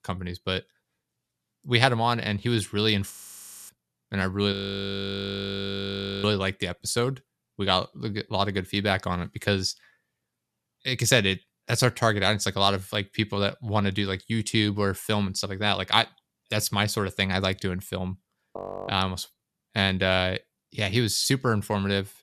companies but we had him on and he was really informative and i really really liked the episode we got a lot of good feedback on it because like I said, it that's our target audience. Like a lot of like people that want to do like YouTube or film and stuff like that. Like I that's my sort of thing. I like doing film. um, And uh yeah, he was super informative.